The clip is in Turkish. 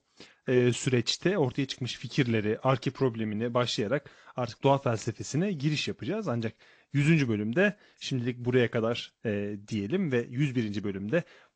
süreçte ortaya çıkmış fikirleri arke problemini başlayarak artık doğa felsefesine giriş yapacağız. Ancak 100. bölümde şimdilik buraya kadar e, diyelim ve 101. bölümde